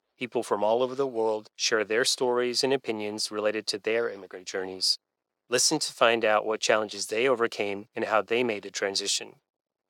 people from all over the world share their stories and opinions related to their immigrant journeys. Listen to find out what challenges they overcame and how they made the transition.